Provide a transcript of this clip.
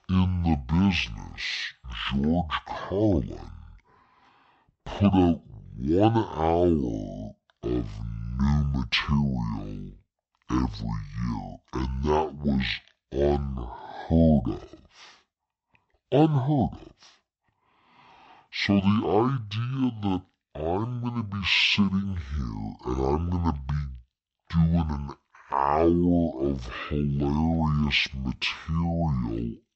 in the business, George Carlin, put out 1 hour of new material every year and that was unheard of. Unheard of. So the idea that I'm going to be sitting here and I'm going to be doing an hour of hilarious material